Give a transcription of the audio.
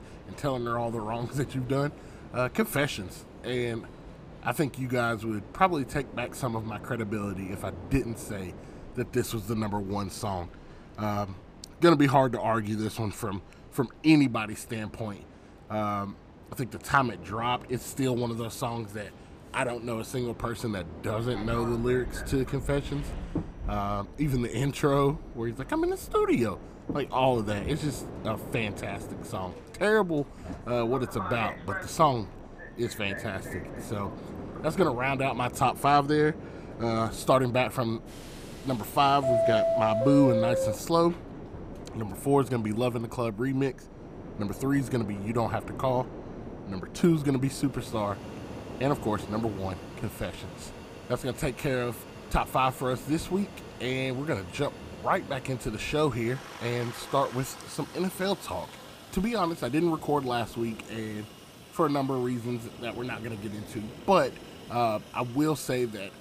and telling her all the wrongs that you've done, uh, Confessions. And I think you guys would probably take back some of my credibility if I didn't say that this was the number one song. Um, gonna be hard to argue this one from, from anybody's standpoint. Um, I think the time it dropped, it's still one of those songs that. I don't know a single person that doesn't know the lyrics to Confessions. Uh, even the intro, where he's like, I'm in the studio. Like all of that. It's just a fantastic song. Terrible uh, what it's about, but the song is fantastic. So that's going to round out my top five there. Uh, starting back from number five, we've got My Boo and Nice and Slow. Number four is going to be Loving the Club Remix. Number three is going to be You Don't Have to Call. Number two is going to be Superstar and of course number one confessions that's gonna take care of top five for us this week and we're gonna jump right back into the show here and start with some nfl talk to be honest i didn't record last week and for a number of reasons that we're not gonna get into but uh, i will say that